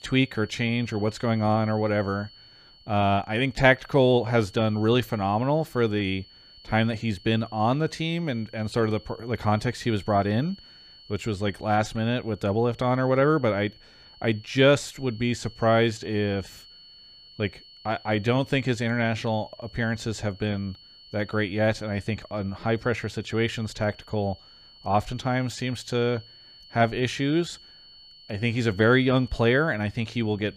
tweak or change or what's going on or whatever. uh I think tactical has done really phenomenal for the time that he's been on the team and and sort of the, the context he was brought in, which was like last minute with double lift on or whatever but I I just would be surprised if like I, I don't think his international appearances have been that great yet and I think on high pressure situations tactical oftentimes seems to have issues. I think he's a very young player and I think he will get